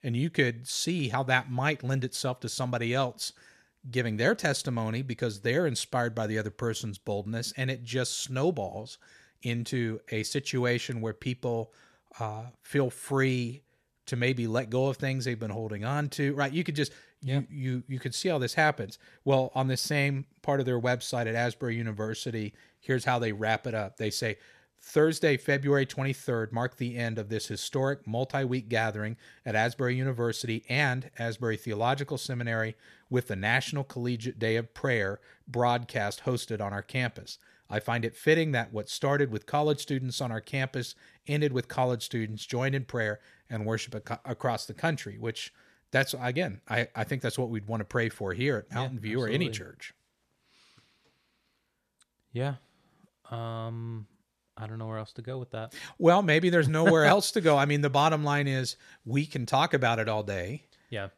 And you could see how that might lend itself to somebody else giving their testimony because they're inspired by the other person's boldness and it just snowballs. Into a situation where people uh, feel free to maybe let go of things they've been holding on to, right? You could just yeah. you, you you could see how this happens. Well, on the same part of their website at Asbury University, here's how they wrap it up. They say, "Thursday, February 23rd, mark the end of this historic multi-week gathering at Asbury University and Asbury Theological Seminary with the National Collegiate Day of Prayer broadcast hosted on our campus." i find it fitting that what started with college students on our campus ended with college students joined in prayer and worship ac- across the country which that's again i i think that's what we'd want to pray for here at mountain yeah, view absolutely. or any church. yeah um i don't know where else to go with that well maybe there's nowhere else to go i mean the bottom line is we can talk about it all day yeah.